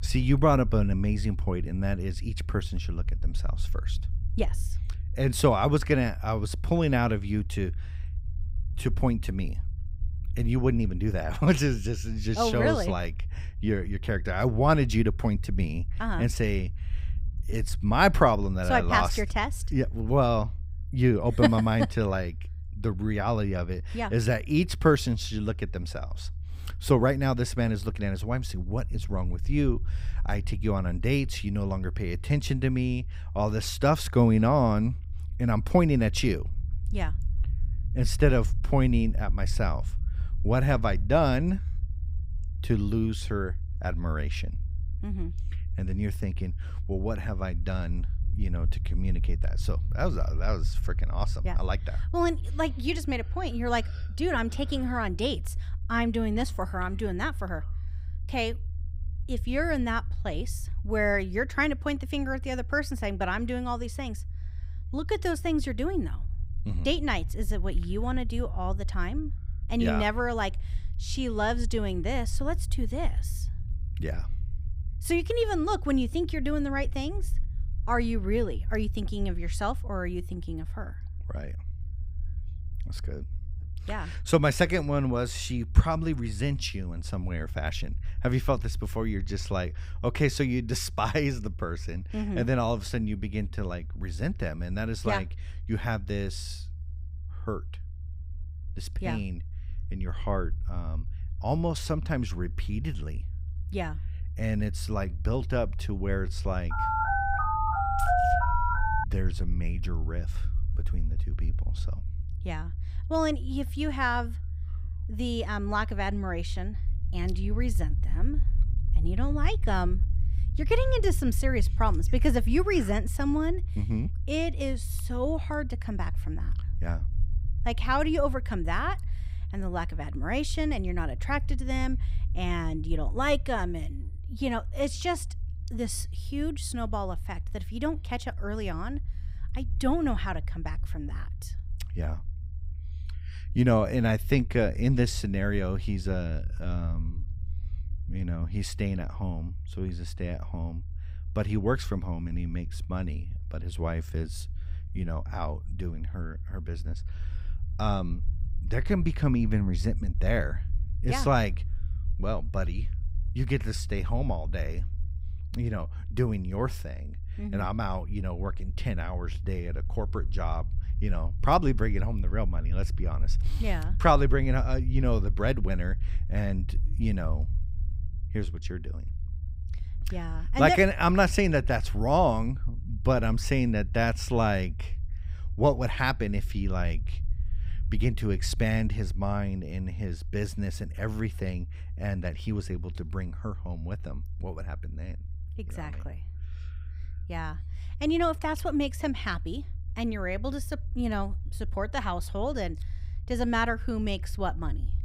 see you brought up an amazing point and that is each person should look at themselves first yes and so i was going to i was pulling out of you to to point to me and you wouldn't even do that, which is just it just oh, shows really? like your your character. I wanted you to point to me uh-huh. and say, "It's my problem that so I, I passed lost your test." Yeah. Well, you opened my mind to like the reality of it yeah. is that each person should look at themselves? So right now, this man is looking at his wife and saying, "What is wrong with you? I take you on on dates. You no longer pay attention to me. All this stuff's going on, and I'm pointing at you." Yeah. Instead of pointing at myself what have i done to lose her admiration mm-hmm. and then you're thinking well what have i done you know to communicate that so that was uh, that was freaking awesome yeah. i like that well and like you just made a point you're like dude i'm taking her on dates i'm doing this for her i'm doing that for her okay if you're in that place where you're trying to point the finger at the other person saying but i'm doing all these things look at those things you're doing though mm-hmm. date nights is it what you want to do all the time and yeah. you never like she loves doing this so let's do this. Yeah. So you can even look when you think you're doing the right things are you really are you thinking of yourself or are you thinking of her? Right. That's good. Yeah. So my second one was she probably resents you in some way or fashion. Have you felt this before you're just like okay so you despise the person mm-hmm. and then all of a sudden you begin to like resent them and that is like yeah. you have this hurt this pain. Yeah. In your heart, um, almost sometimes repeatedly. Yeah. And it's like built up to where it's like there's a major riff between the two people. So, yeah. Well, and if you have the um, lack of admiration and you resent them and you don't like them, you're getting into some serious problems because if you resent someone, mm-hmm. it is so hard to come back from that. Yeah. Like, how do you overcome that? And the lack of admiration, and you're not attracted to them, and you don't like them, and you know it's just this huge snowball effect that if you don't catch it early on, I don't know how to come back from that. Yeah, you know, and I think uh, in this scenario, he's a, um, you know, he's staying at home, so he's a stay-at-home, but he works from home and he makes money, but his wife is, you know, out doing her her business. Um. There can become even resentment there. It's yeah. like, well, buddy, you get to stay home all day, you know, doing your thing. Mm-hmm. And I'm out, you know, working 10 hours a day at a corporate job, you know, probably bringing home the real money, let's be honest. Yeah. Probably bringing, uh, you know, the breadwinner. And, you know, here's what you're doing. Yeah. And like, I'm not saying that that's wrong, but I'm saying that that's like what would happen if he, like, Begin to expand his mind in his business and everything, and that he was able to bring her home with him. What would happen then? Exactly. You know I mean? Yeah, and you know if that's what makes him happy, and you're able to, su- you know, support the household, and it doesn't matter who makes what money.